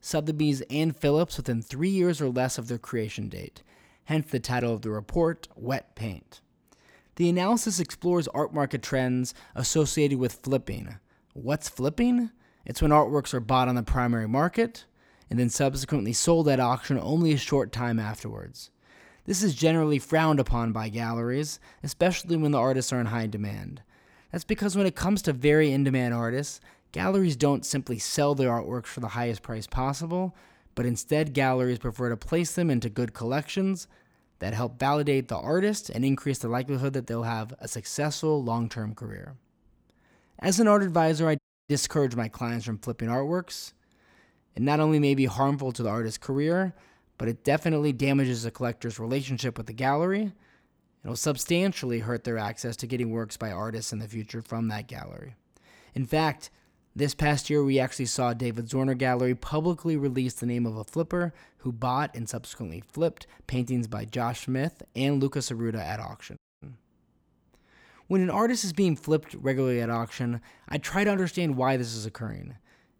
Sotheby's, and Phillips within three years or less of their creation date. Hence the title of the report, Wet Paint. The analysis explores art market trends associated with flipping. What's flipping? It's when artworks are bought on the primary market. And then subsequently sold at auction only a short time afterwards. This is generally frowned upon by galleries, especially when the artists are in high demand. That's because when it comes to very in demand artists, galleries don't simply sell their artworks for the highest price possible, but instead, galleries prefer to place them into good collections that help validate the artist and increase the likelihood that they'll have a successful long term career. As an art advisor, I discourage my clients from flipping artworks. It not only may be harmful to the artist's career, but it definitely damages the collector's relationship with the gallery, and will substantially hurt their access to getting works by artists in the future from that gallery. In fact, this past year we actually saw David Zorner Gallery publicly release the name of a flipper who bought and subsequently flipped paintings by Josh Smith and Lucas Aruda at auction. When an artist is being flipped regularly at auction, I try to understand why this is occurring.